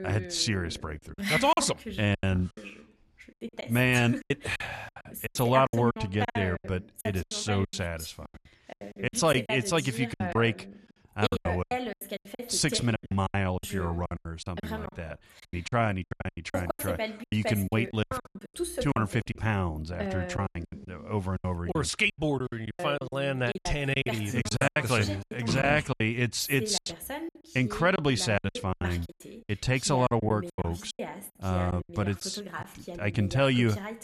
i had serious breakthrough that's awesome and man it it's a lot of work to get there but it is so satisfying it's like it's like if you can break i don't know a six minute mile if you're a runner or something like that and you try and you try and you try and you try or you can weight lift 250 pounds after trying it over and over again or a skateboarder and you finally land that 1080 exactly practicing. exactly it's it's incredibly satisfying it takes a lot of work folks uh, but it's i can tell you